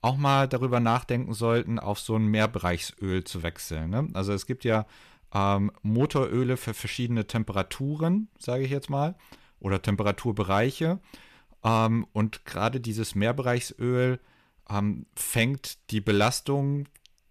auch mal darüber nachdenken sollten, auf so ein Mehrbereichsöl zu wechseln. Also es gibt ja Motoröle für verschiedene Temperaturen, sage ich jetzt mal, oder Temperaturbereiche. Und gerade dieses Mehrbereichsöl fängt die Belastung.